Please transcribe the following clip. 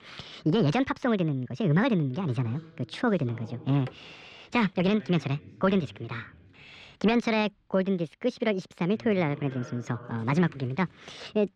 이게 예전 팝송을 듣는 것이 음악을 듣는 게 아니잖아요. 그 추억을 듣는 거죠. 예. 자 여기는 김현철의 골든 디스크입니다. 김현철의 골든 디스크 11월 23일 토요일 날 보내드린 순서 어 마지막 곡입니다. 예,